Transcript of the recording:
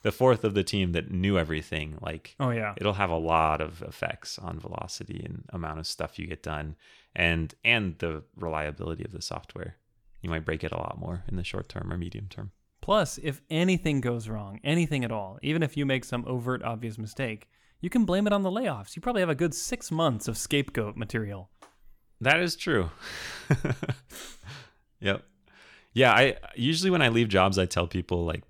the fourth of the team that knew everything, like, oh, yeah. It'll have a lot of effects on velocity and amount of stuff you get done and, and the reliability of the software. You might break it a lot more in the short term or medium term. Plus, if anything goes wrong, anything at all, even if you make some overt, obvious mistake, you can blame it on the layoffs. You probably have a good six months of scapegoat material. That is true. yep. Yeah, I usually when I leave jobs, I tell people like,